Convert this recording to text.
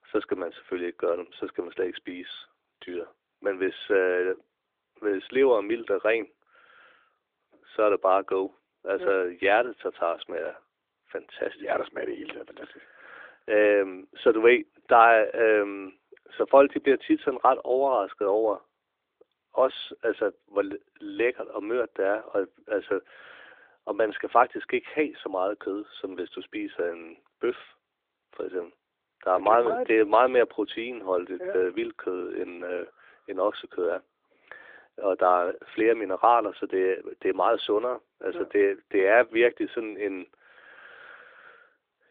så skal man selvfølgelig ikke gøre dem, så skal man slet ikke spise dyret. Men hvis, hvis lever og er ren, så er det bare gå. Altså ja. hjertet så tager fantastisk. Hjertet ja, smager det hele taget fantastisk. Så du ved, der øhm, Så so folk de bliver tit sådan ret overrasket over også altså hvor læ- lækkert og mørt det er. Og, altså, og man skal faktisk ikke have så meget kød, som hvis du spiser en bøf for eksempel. Der er okay, meget, det er meget mere proteinholdt et ja. uh, vildt kød, end uh, en oksekød er og der er flere mineraler, så det, det er meget sundere. Altså ja. det, det er virkelig sådan en